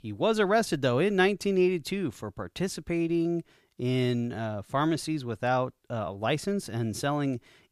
he was arrested, though, in 1982 for participating in uh, pharmacies without uh, a license and selling